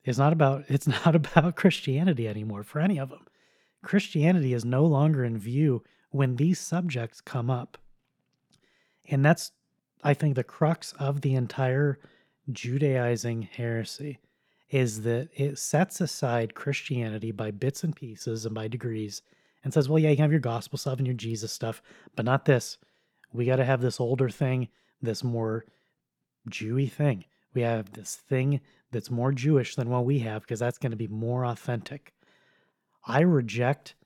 It's not about it's not about Christianity anymore for any of them. Christianity is no longer in view when these subjects come up. And that's I think the crux of the entire Judaizing heresy is that it sets aside Christianity by bits and pieces and by degrees and says well yeah you can have your gospel stuff and your Jesus stuff but not this we got to have this older thing this more jewy thing we have this thing that's more jewish than what we have because that's going to be more authentic i reject